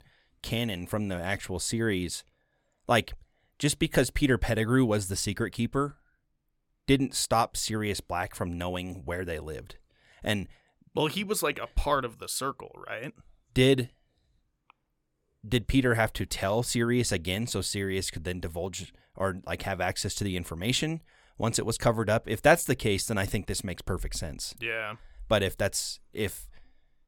canon from the actual series, like just because Peter Pettigrew was the secret keeper didn't stop sirius black from knowing where they lived and well he was like a part of the circle right did did peter have to tell sirius again so sirius could then divulge or like have access to the information once it was covered up if that's the case then i think this makes perfect sense yeah but if that's if